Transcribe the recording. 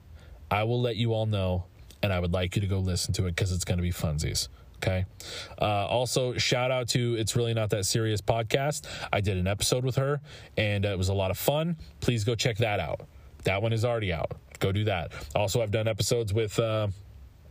I will let you all know, and I would like you to go listen to it because it's gonna be funsies, okay uh, also shout out to it's really not that serious podcast. I did an episode with her, and uh, it was a lot of fun. please go check that out. That one is already out. go do that also I've done episodes with uh